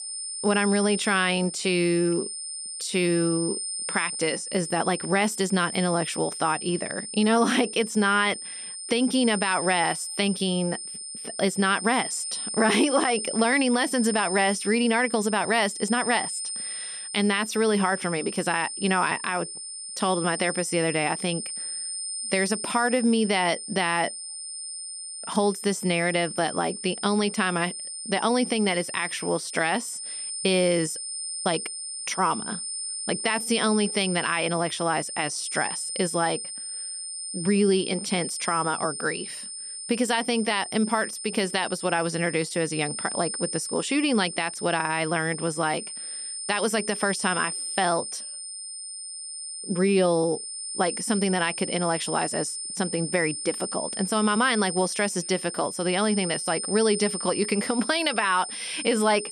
what i'm really trying to to practice is that like rest is not intellectual thought either you know like it's not thinking about rest thinking th- is not rest right like learning lessons about rest, reading articles about rest is not rest and that's really hard for me because I you know I, I told my therapist the other day I think there's a part of me that that holds this narrative that like the only time I the only thing that is actual stress is like trauma like that's the only thing that i intellectualize as stress is like really intense trauma or grief because i think that in parts because that was what i was introduced to as a young part like with the school shooting like that's what i learned was like that was like the first time i felt real like something that I could intellectualize as something very difficult. And so, in my mind, like, well, stress is difficult. So, the only thing that's like really difficult you can complain about is like